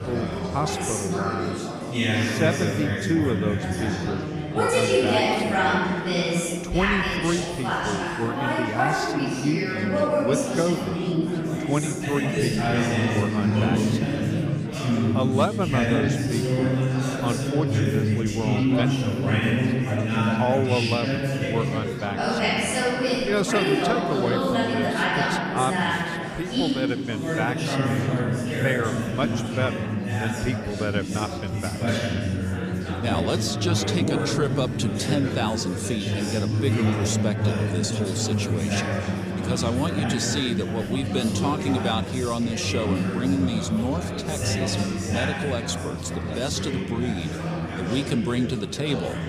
hospitalized. 72 of those people were unvaccinated. 23 people were in the ICU unit with COVID. 23 people were unvaccinated. 11 of those people, unfortunately, were on ventilators, and all 11 were unvaccinated. You know, so the takeaway from this, it's obvious. People that have been vaccinated fare much better than people that have not been vaccinated. Now, let's just take a trip up to 10,000 feet and get a bigger perspective of this whole situation. Because I want you to see that what we've been talking about here on this show and bringing these North Texas medical experts, the best of the breed, that we can bring to the table